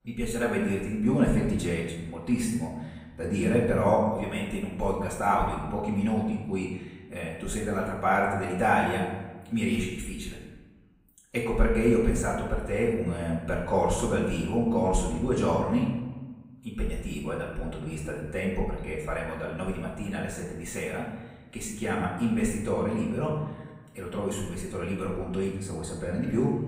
Mi piacerebbe dirti di più, in effetti c'è moltissimo da dire, però ovviamente in un podcast audio di pochi minuti in cui eh, tu sei dall'altra parte dell'Italia mi riesci difficile. Ecco perché io ho pensato per te un percorso dal vivo, un corso di due giorni, impegnativo eh, dal punto di vista del tempo perché faremo dal 9 di mattina alle 7 di sera, che si chiama Investitore Libero e lo trovi su investitorelibero.it se vuoi saperne di più,